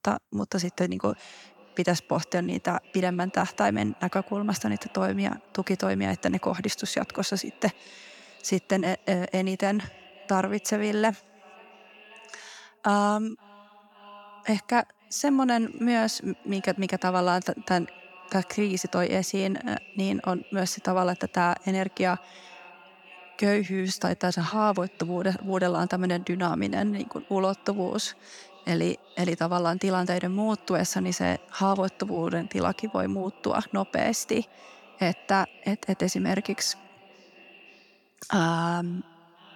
mutta sitten niin pitäisi pohtia niitä pidemmän tähtäimen näkökulmasta, niitä toimia, tukitoimia, että ne kohdistus jatkossa sitten, sitten eniten tarvitseville. Ähm, ehkä semmoinen myös, mikä, mikä tavallaan tämän tämä kriisi toi esiin, niin on myös se tavalla, että tämä energiaköyhyys tai tämä haavoittuvuudella on tämmöinen dynaaminen niin kuin ulottuvuus, eli, eli tavallaan tilanteiden muuttuessa, niin se haavoittuvuuden tilakin voi muuttua nopeasti, että et, et esimerkiksi ää,